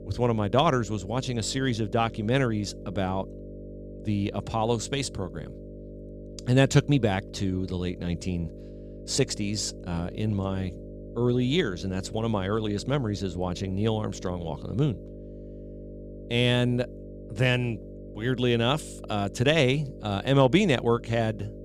with one of my daughters was watching a series of documentaries about the apollo space program and that took me back to the late 1960s uh, in my early years and that's one of my earliest memories is watching neil armstrong walk on the moon and then weirdly enough uh, today uh, mlb network had the